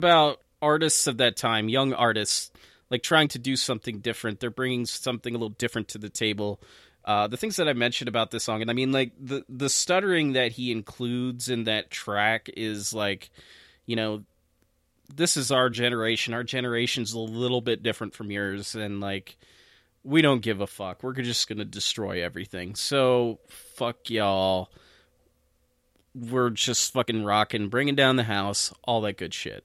artists of that time young artists like trying to do something different they're bringing something a little different to the table uh the things that i mentioned about this song and i mean like the the stuttering that he includes in that track is like you know this is our generation our generation's a little bit different from yours and like we don't give a fuck. We're just gonna destroy everything. So fuck y'all. We're just fucking rocking, bringing down the house, all that good